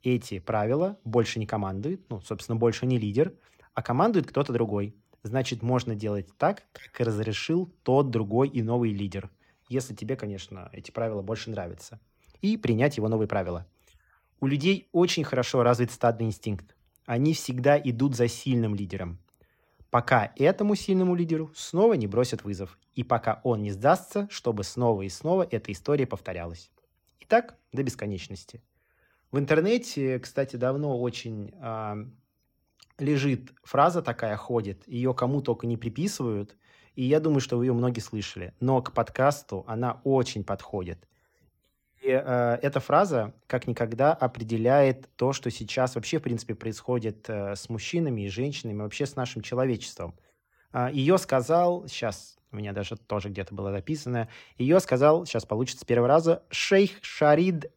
эти правила, больше не командует, ну, собственно, больше не лидер, а командует кто-то другой. Значит, можно делать так, как разрешил тот другой и новый лидер, если тебе, конечно, эти правила больше нравятся. И принять его новые правила. У людей очень хорошо развит стадный инстинкт. Они всегда идут за сильным лидером. Пока этому сильному лидеру снова не бросят вызов, и пока он не сдастся, чтобы снова и снова эта история повторялась. И так, до бесконечности. В интернете, кстати, давно очень а, лежит фраза такая ходит, ее кому только не приписывают, и я думаю, что вы ее многие слышали, но к подкасту она очень подходит. И, э, эта фраза как никогда определяет то, что сейчас вообще в принципе происходит э, с мужчинами и женщинами, и вообще с нашим человечеством. Э, ее сказал сейчас, у меня даже тоже где-то было записано. Ее сказал сейчас получится первого раза шейх Шарид,